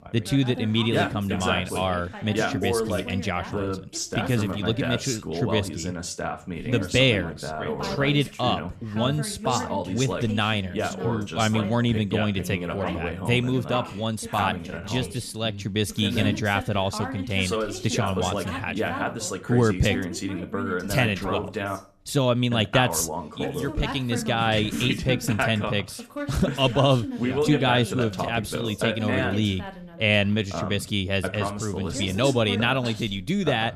the two that immediately come to mind are Mitch Trubisky and Josh Rosen. Because if you look at Mitch Trubisky, the Bears. Traded up one spot with the Niners, who I mean weren't even going to take a quarterback. They moved up one spot just to select Trubisky in a draft that also contained Deshaun Watson and Patrick Mahomes, who were picked ten and twelve. So I mean, like that's you're picking this guy eight picks and ten picks above two guys who have absolutely taken over the league, and Mitchell Trubisky has has proven to be a nobody. And not only did you do that,